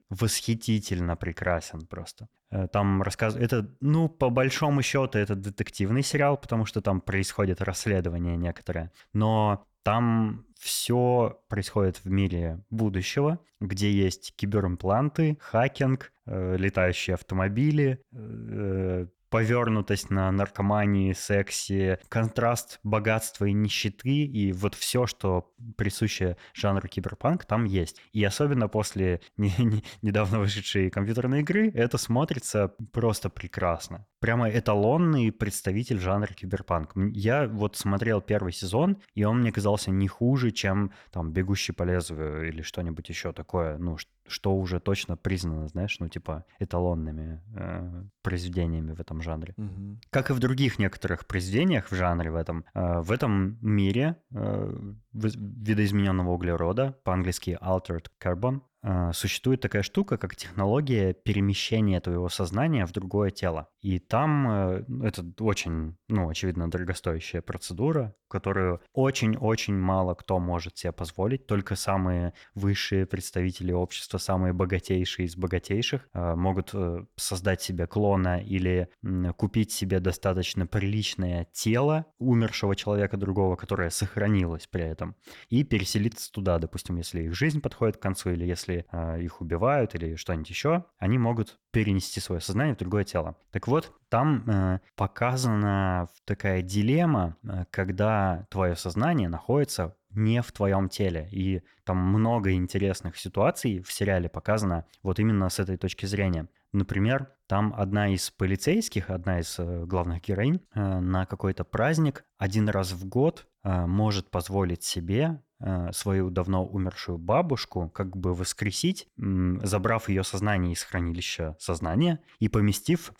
восхитительно прекрасен просто. Там рассказывают. Это, ну, по большому счету, это детективный сериал, потому что там происходит расследование некоторые Но там все происходит в мире будущего, где есть киберимпланты, хакинг, летающие автомобили повернутость на наркомании, сексе, контраст богатства и нищеты, и вот все, что присуще жанру киберпанк, там есть. И особенно после не- не- недавно вышедшей компьютерной игры это смотрится просто прекрасно прямо эталонный представитель жанра киберпанк. Я вот смотрел первый сезон, и он мне казался не хуже, чем там бегущий по лезвию» или что-нибудь еще такое, ну что уже точно признано, знаешь, ну типа эталонными э, произведениями в этом жанре, угу. как и в других некоторых произведениях в жанре в этом э, в этом мире. Э, видоизмененного углерода, по-английски altered carbon, существует такая штука, как технология перемещения твоего сознания в другое тело. И там это очень, ну, очевидно, дорогостоящая процедура, которую очень-очень мало кто может себе позволить. Только самые высшие представители общества, самые богатейшие из богатейших, могут создать себе клона или купить себе достаточно приличное тело умершего человека другого, которое сохранилось при этом и переселиться туда, допустим, если их жизнь подходит к концу, или если их убивают, или что-нибудь еще, они могут перенести свое сознание в другое тело. Так вот, там показана такая дилемма, когда твое сознание находится не в твоем теле. И там много интересных ситуаций в сериале показано вот именно с этой точки зрения. Например, там одна из полицейских, одна из главных героинь на какой-то праздник один раз в год может позволить себе свою давно умершую бабушку как бы воскресить, забрав ее сознание из хранилища сознания и поместив